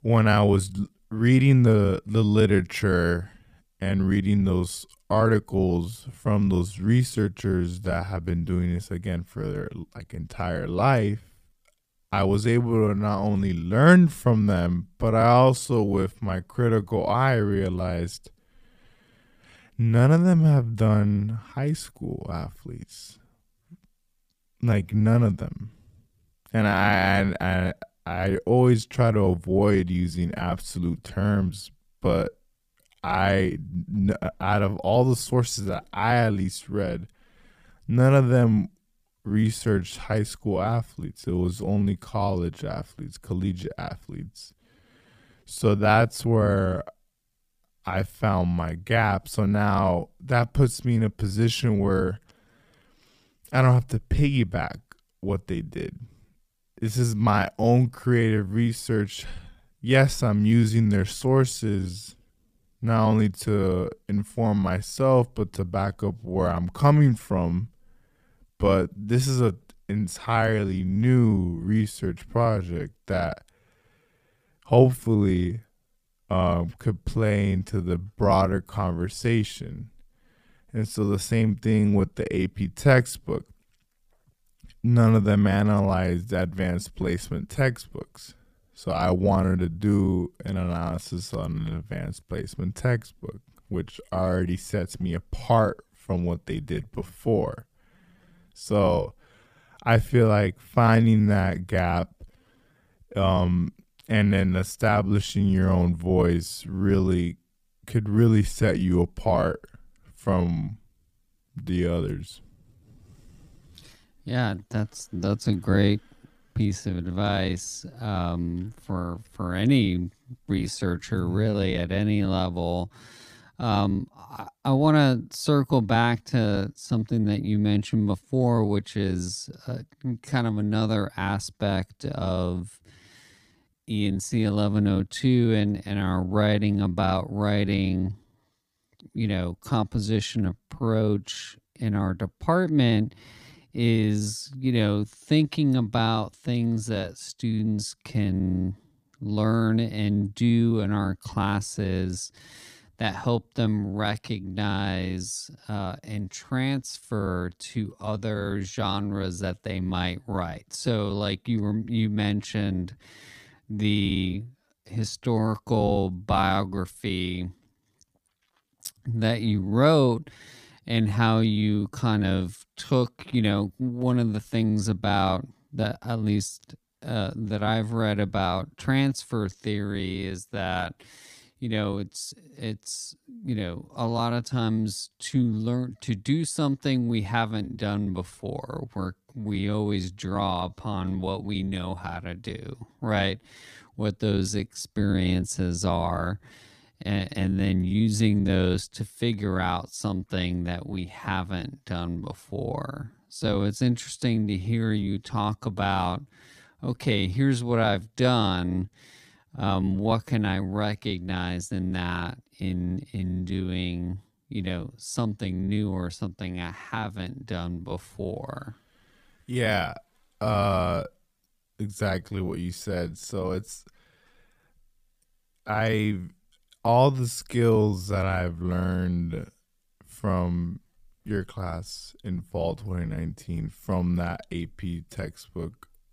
when i was l- reading the, the literature and reading those articles from those researchers that have been doing this again for their like entire life i was able to not only learn from them but i also with my critical eye realized none of them have done high school athletes like none of them and i and i i always try to avoid using absolute terms but i out of all the sources that i at least read none of them researched high school athletes it was only college athletes collegiate athletes so that's where i found my gap so now that puts me in a position where i don't have to piggyback what they did this is my own creative research yes i'm using their sources not only to inform myself but to back up where i'm coming from but this is an entirely new research project that hopefully um, could play into the broader conversation and so the same thing with the ap textbook none of them analyzed advanced placement textbooks so i wanted to do an analysis on an advanced placement textbook which already sets me apart from what they did before so I feel like finding that gap um, and then establishing your own voice really could really set you apart from the others. Yeah, that's that's a great piece of advice um, for for any researcher, really, at any level. Um, I, I want to circle back to something that you mentioned before, which is a, kind of another aspect of ENC eleven O two and our writing about writing you know composition approach in our department is you know thinking about things that students can learn and do in our classes that help them recognize uh, and transfer to other genres that they might write so like you were, you mentioned the historical biography that you wrote and how you kind of took, you know, one of the things about that, at least uh, that I've read about transfer theory is that, you know, it's, it's, you know, a lot of times to learn, to do something we haven't done before where we always draw upon what we know how to do, right. What those experiences are and, and then using those to figure out something that we haven't done before. So it's interesting to hear you talk about, okay, here's what I've done. Um, what can i recognize in that in, in doing you know something new or something i haven't done before yeah uh, exactly what you said so it's i all the skills that i've learned from your class in fall 2019 from that ap textbook